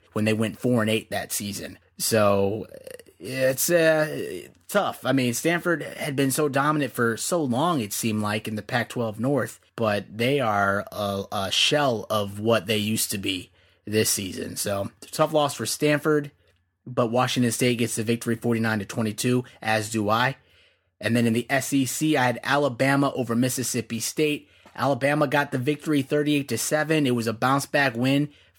when they went four and eight that season. So it's uh, tough. I mean, Stanford had been so dominant for so long; it seemed like in the Pac-12 North, but they are a, a shell of what they used to be this season. So tough loss for Stanford, but Washington State gets the victory, forty-nine to twenty-two. As do I, and then in the SEC, I had Alabama over Mississippi State. Alabama got the victory 38 7. It was a bounce back win